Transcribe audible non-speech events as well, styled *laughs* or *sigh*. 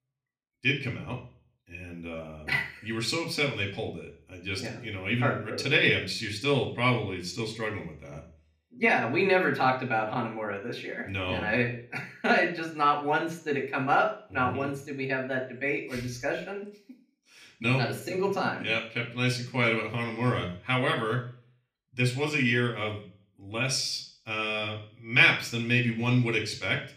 did come out and uh, you were so upset when they pulled it i just yeah, you know even today i'm you're still probably still struggling with that yeah we never talked about hanamura this year no and I, I just not once did it come up not mm-hmm. once did we have that debate or discussion *laughs* no nope. not a single time yep kept nice and quiet about hanamura however this was a year of less uh, maps than maybe one would expect